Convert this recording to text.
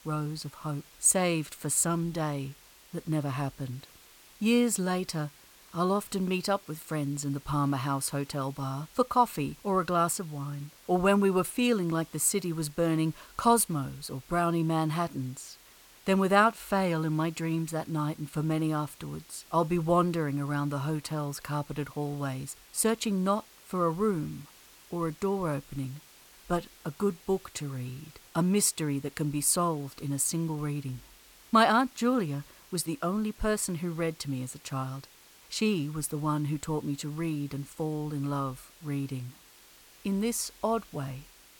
rows of hope, saved for some day that never happened. Years later, I'll often meet up with friends in the Palmer House Hotel Bar for coffee or a glass of wine, or when we were feeling like the city was burning, Cosmos or Brownie Manhattans. Then, without fail, in my dreams that night and for many afterwards, I'll be wandering around the hotel's carpeted hallways, searching not. For a room or a door opening, but a good book to read, a mystery that can be solved in a single reading. My Aunt Julia was the only person who read to me as a child. She was the one who taught me to read and fall in love reading. In this odd way,